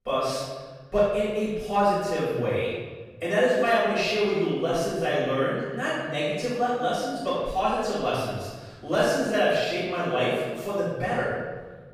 us, but in a positive way. And that is why I want to share with you lessons I learned, not negative lessons, but positive lessons. Lessons that have shaped my life for the better